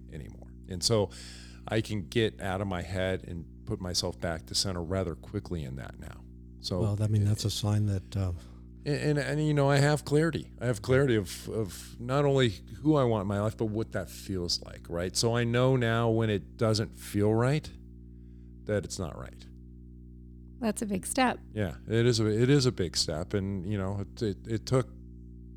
anymore and so I can get out of my head and put myself back to center rather quickly in that now so well i that mean that's a sign that uh... And, and, and, you know, I have clarity. I have clarity of, of not only who I want in my life, but what that feels like. Right. So I know now when it doesn't feel right, that it's not right. That's a big step. Yeah, it is. A, it is a big step. And, you know, it, it, it took